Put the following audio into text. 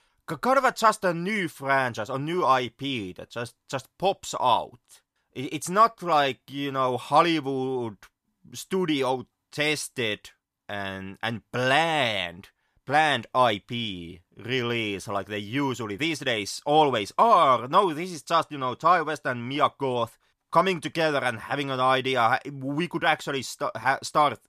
Kind of a, just a new franchise, a new IP that just just pops out. It's not like, you know, Hollywood studio tested and and planned, planned IP release like they usually these days always are. No, this is just, you know, Ty West and Mia Goth coming together and having an idea. We could actually st- ha- start